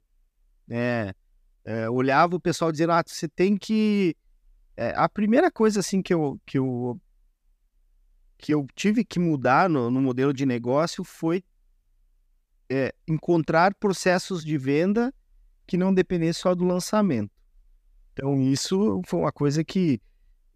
né é, olhava o pessoal dizendo ah você tem que é, a primeira coisa assim que eu que eu que eu tive que mudar no, no modelo de negócio foi é, encontrar processos de venda que não dependessem só do lançamento então isso foi uma coisa que